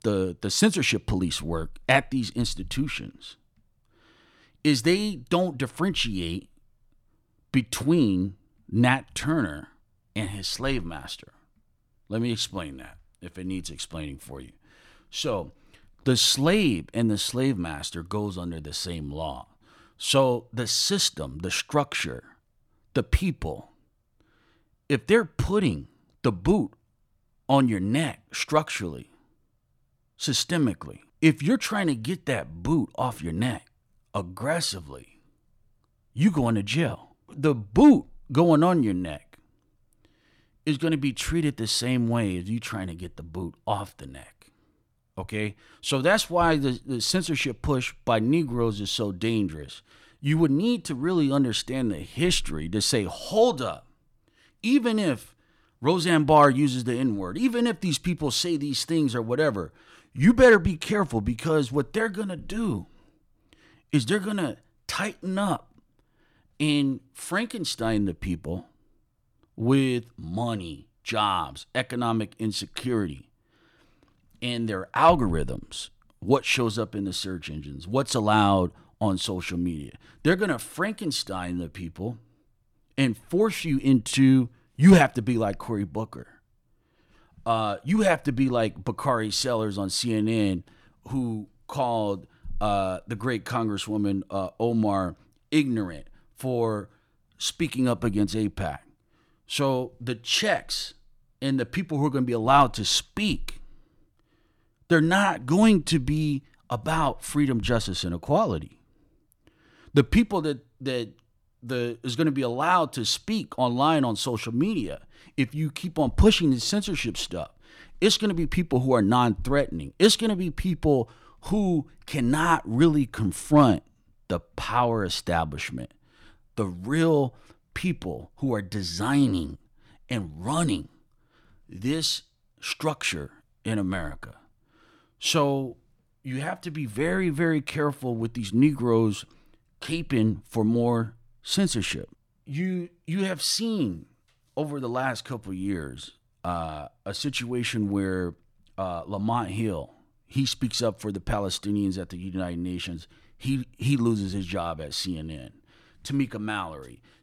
the the censorship police work at these institutions, is they don't differentiate between Nat Turner and his slave master. Let me explain that, if it needs explaining for you. So the slave and the slave master goes under the same law. So the system, the structure, the people, if they're putting the boot on your neck structurally systemically if you're trying to get that boot off your neck aggressively you're going to jail the boot going on your neck. is going to be treated the same way as you trying to get the boot off the neck okay so that's why the, the censorship push by negroes is so dangerous you would need to really understand the history to say hold up even if. Roseanne Barr uses the N word. Even if these people say these things or whatever, you better be careful because what they're going to do is they're going to tighten up and Frankenstein the people with money, jobs, economic insecurity, and their algorithms, what shows up in the search engines, what's allowed on social media. They're going to Frankenstein the people and force you into. You have to be like Cory Booker. Uh, you have to be like Bakari Sellers on CNN, who called uh, the great Congresswoman uh, Omar ignorant for speaking up against APAC. So the checks and the people who are going to be allowed to speak, they're not going to be about freedom, justice, and equality. The people that. that the, is going to be allowed to speak online on social media if you keep on pushing the censorship stuff. It's going to be people who are non threatening. It's going to be people who cannot really confront the power establishment, the real people who are designing and running this structure in America. So you have to be very, very careful with these Negroes caping for more. Censorship. You you have seen over the last couple of years uh, a situation where uh, Lamont Hill he speaks up for the Palestinians at the United Nations he he loses his job at CNN. Tamika Mallory